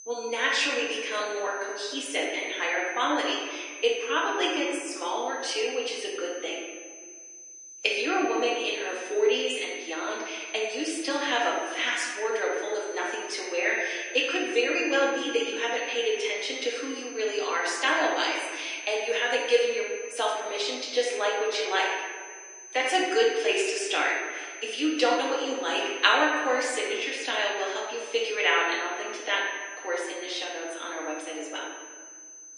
will naturally become more cohesive and higher quality. It probably gets smaller too, which is a good thing. If you're a woman in her 40s and beyond, and you still have a vast wardrobe full of nothing to wear, it could very well be that you haven't paid attention to who you really are style wise, and you haven't given yourself permission to just like what you like. That's a good place to start. If you don't know what you like, our course, Signature Style, will help you figure it out. And I'll link to that course in the show notes on our website as well.